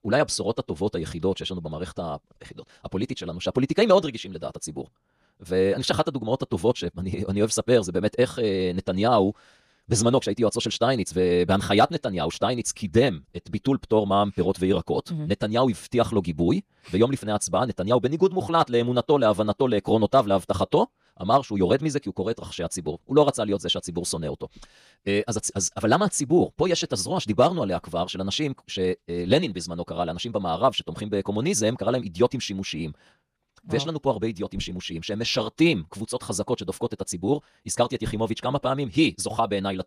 אולי הבשורות הטובות היחידות שיש לנו במערכת היחידות, הפוליטית שלנו, שהפוליטיקאים מאוד רגישים לדעת הציבור. ואני חושב שאחת הדוגמאות הטובות שאני אוהב לספר, זה באמת איך אה, נתניהו, בזמנו, כשהייתי יועצו של שטייניץ, ובהנחיית נתניהו, שטייניץ קידם את ביטול פטור מע"מ פירות וירקות, mm-hmm. נתניהו הבטיח לו גיבוי, ויום לפני ההצבעה, נתניהו, בניגוד מוחלט לאמונתו, להבנתו, לעקרונותיו, להבטחתו, אמר שהוא יורד מזה כי הוא קורא את רחשי הציבור. הוא לא רצה להיות זה שהציבור שונא אותו. אז הציבור, אז, אבל למה הציבור? פה יש את הזרוע שדיברנו עליה כבר, של אנשים שלנין בזמנו קרא לאנשים במערב שתומכים בקומוניזם, קרא להם אידיוטים שימושיים. וואו. ויש לנו פה הרבה אידיוטים שימושיים, שהם משרתים קבוצות חזקות שדופקות את הציבור. הזכרתי את יחימוביץ' כמה פעמים, היא זוכה בעיניי